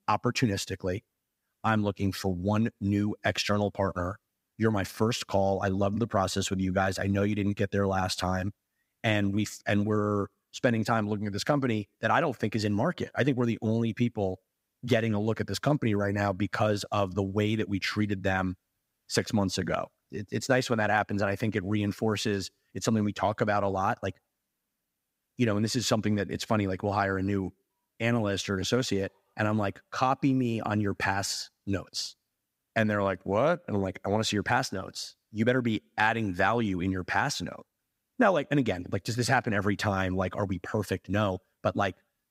opportunistically. I'm looking for one new external partner. You're my first call. I love the process with you guys. I know you didn't get there last time. And, we, and we're spending time looking at this company that I don't think is in market. I think we're the only people getting a look at this company right now because of the way that we treated them six months ago. It, it's nice when that happens. And I think it reinforces it's something we talk about a lot. Like, you know, and this is something that it's funny. Like, we'll hire a new analyst or an associate. And I'm like, copy me on your past. Notes and they're like, What? And I'm like, I want to see your past notes. You better be adding value in your past note. Now, like, and again, like, does this happen every time? Like, are we perfect? No, but like,